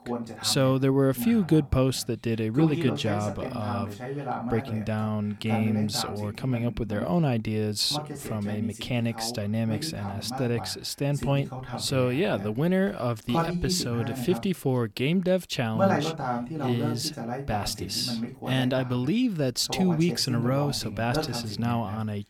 So, there were a few good posts that did a really good job of breaking down games or coming up with their own ideas from a mechanics, dynamics, and aesthetics standpoint. So, yeah, the winner of the episode 54 Game Dev Challenge is Bastis. And I believe that's two weeks in a row, so Bastis is now on a